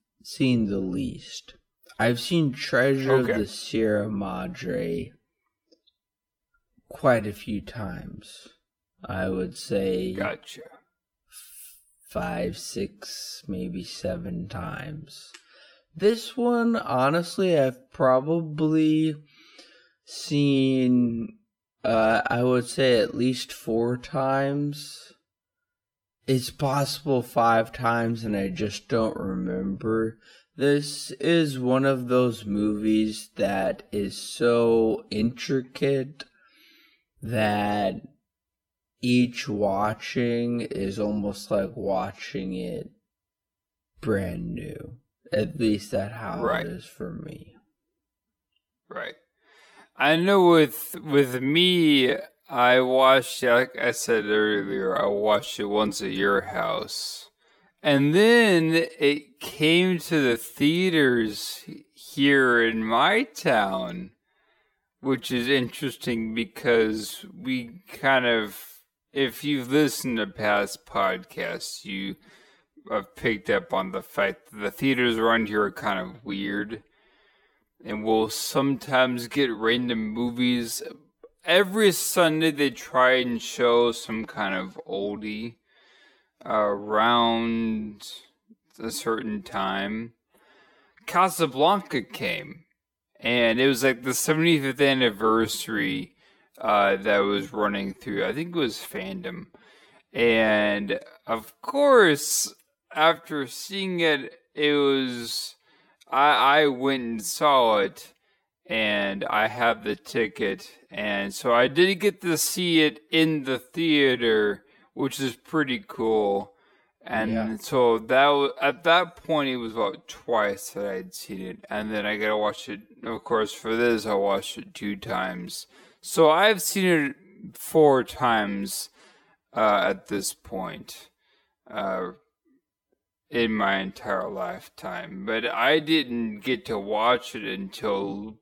seen the least i've seen treasure okay. of the sierra madre quite a few times i would say gotcha. five six maybe seven times this one honestly i've probably seen uh, i would say at least four times it's possible five times, and I just don't remember. This is one of those movies that is so intricate that each watching is almost like watching it brand new. At least that how right. it is for me. Right. I know with with me, I watched like I said earlier. I watched it once at your house, and then it came to the theaters here in my town, which is interesting because we kind of, if you've listened to past podcasts, you have picked up on the fact that the theaters around here are kind of weird. And we'll sometimes get random movies. Every Sunday, they try and show some kind of oldie around a certain time. Casablanca came, and it was like the 75th anniversary uh, that was running through. I think it was fandom. And of course, after seeing it, it was I, I went and saw it, and I have the ticket. And so I did get to see it in the theater, which is pretty cool. And yeah. so that at that point, it was about twice that I'd seen it. And then I got to watch it. Of course, for this, I watched it two times. So I've seen it four times. Uh, at this point, uh, in my entire lifetime, but I didn't get to watch it until